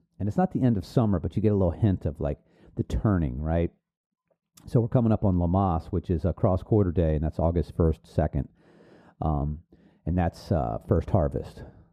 and it's not the end of summer, but you get a little hint of like the turning, right? So we're coming up on Lamas, which is a cross quarter day, and that's August first, second, um, and that's uh first harvest,